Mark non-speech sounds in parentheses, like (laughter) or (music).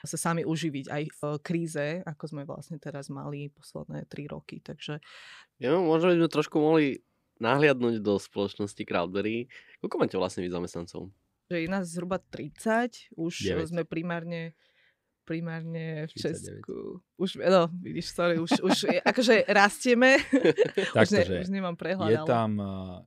sa sami uživiť aj v kríze, ako sme vlastne teraz mali posledné tri roky. Takže... Jo, možno by sme trošku mohli nahliadnúť do spoločnosti Crowdberry. Koľko máte vlastne vy zamestnancov? Je nás zhruba 30, už 9. sme primárne... Primárne v 69. Česku, už, no, vidíš, sorry, už, (laughs) už akože rastieme. (laughs) Taktože, je. je tam,